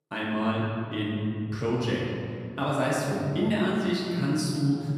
einmal in Project. Aber sei es drum, in der Ansicht kannst du